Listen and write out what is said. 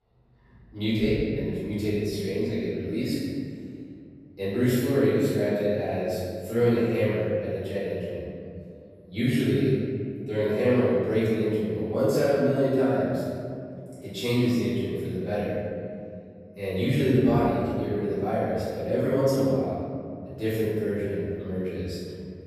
mutate and there's mutated strains that get released and Bruce Fleury describes it as throwing a hammer at a jet engine. Usually, throwing the hammer will break the engine, but once out of a million times, it changes the engine for the better. And usually, the body can get rid of the virus, but every once in a while, a different version emerges.